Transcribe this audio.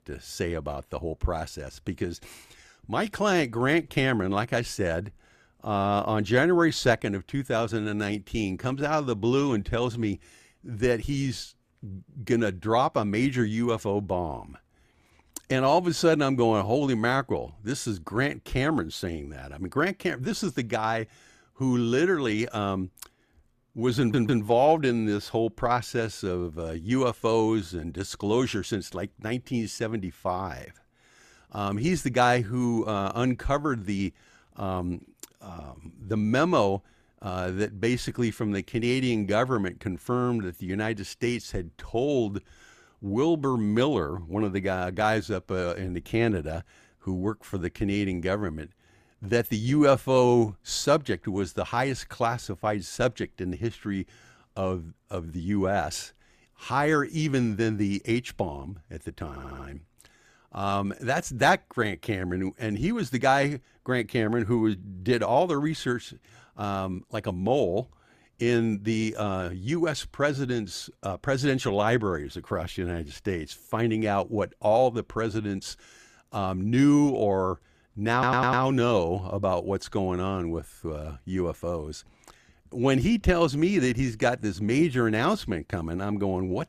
to say about the whole process because my client Grant Cameron, like I said, uh on January 2nd of 2019, comes out of the blue and tells me that he's gonna drop a major UFO bomb. And all of a sudden I'm going, Holy mackerel, this is Grant Cameron saying that. I mean Grant Cameron, this is the guy who literally um was involved in this whole process of uh, UFOs and disclosure since like 1975. Um, he's the guy who uh, uncovered the um, um, the memo uh, that basically, from the Canadian government, confirmed that the United States had told Wilbur Miller, one of the guys up uh, in Canada, who worked for the Canadian government. That the UFO subject was the highest classified subject in the history of, of the U.S., higher even than the H bomb at the time. Um, that's that Grant Cameron, and he was the guy Grant Cameron who did all the research, um, like a mole, in the uh, U.S. presidents' uh, presidential libraries across the United States, finding out what all the presidents um, knew or now know about what's going on with uh, ufos when he tells me that he's got this major announcement coming i'm going